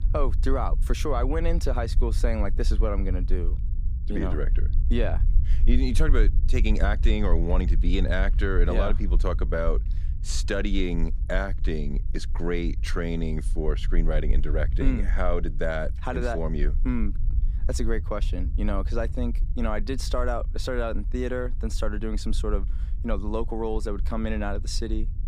Oh, throughout, for sure. I went into high school saying like this is what I'm gonna do. To you be know? a director. Yeah. You you talked about taking acting or wanting to be an actor and a yeah. lot of people talk about studying acting is great training for screenwriting and directing. Mm. How did that How did inform that, you? Mm that's a great question you know because i think you know i did start out i started out in theater then started doing some sort of you know the local roles that would come in and out of the city